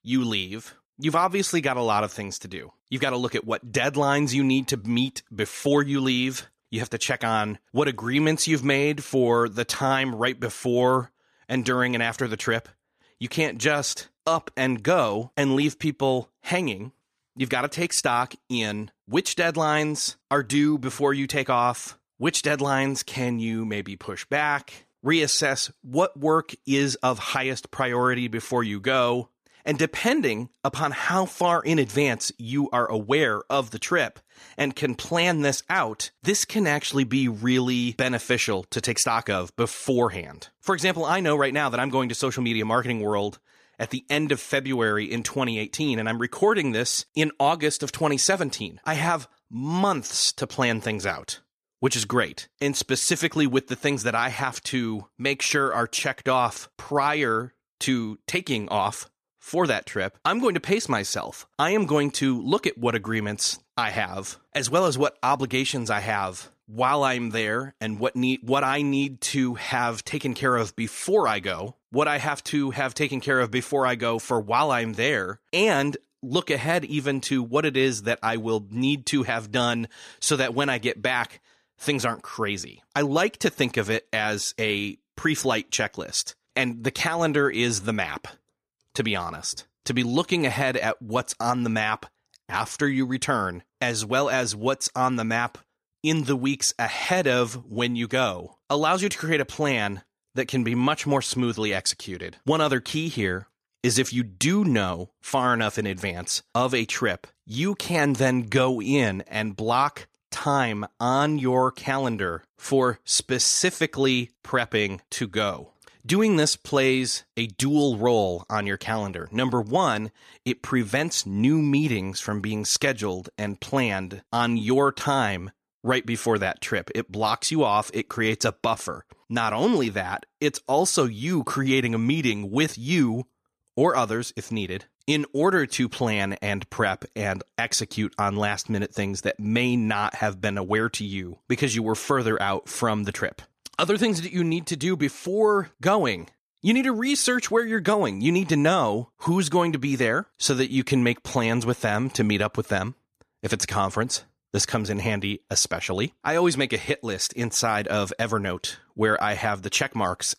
you leave, you've obviously got a lot of things to do. You've got to look at what deadlines you need to meet before you leave. You have to check on what agreements you've made for the time right before and during and after the trip, you can't just up and go and leave people hanging. You've got to take stock in which deadlines are due before you take off, which deadlines can you maybe push back, reassess what work is of highest priority before you go. And depending upon how far in advance you are aware of the trip and can plan this out, this can actually be really beneficial to take stock of beforehand. For example, I know right now that I'm going to social media marketing world at the end of February in 2018, and I'm recording this in August of 2017. I have months to plan things out, which is great. And specifically with the things that I have to make sure are checked off prior to taking off, for that trip, I'm going to pace myself. I am going to look at what agreements I have, as well as what obligations I have while I'm there and what need what I need to have taken care of before I go, what I have to have taken care of before I go for while I'm there. And look ahead even to what it is that I will need to have done so that when I get back, things aren't crazy. I like to think of it as a pre-flight checklist. And the calendar is the map. To be honest, to be looking ahead at what's on the map after you return, as well as what's on the map in the weeks ahead of when you go allows you to create a plan that can be much more smoothly executed. One other key here is if you do know far enough in advance of a trip, you can then go in and block time on your calendar for specifically prepping to go. Doing this plays a dual role on your calendar. Number one, it prevents new meetings from being scheduled and planned on your time right before that trip. It blocks you off. It creates a buffer. Not only that, it's also you creating a meeting with you or others if needed in order to plan and prep and execute on last minute things that may not have been aware to you because you were further out from the trip. Other things that you need to do before going, you need to research where you're going. You need to know who's going to be there so that you can make plans with them to meet up with them. If it's a conference, this comes in handy especially. I always make a hit list inside of Evernote where I have the check marks